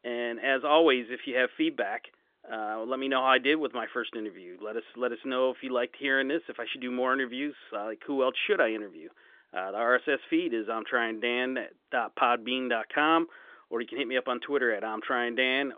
And as always, if you have feedback, uh, let me know how I did with my first interview. Let us let us know if you liked hearing this, if I should do more interviews. Like, who else should I interview? Uh, the RSS feed is I'm trying or you can hit me up on Twitter at I'm trying Dan